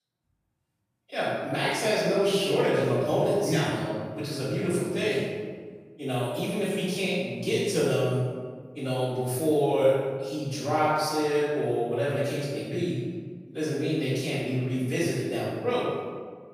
Yeah, Max has no shortage of opponents, no. you know, which is a beautiful thing. You know, even if we can't get to them, you know, before he drops it or whatever the case may be, it doesn't mean they can't be revisited down the road.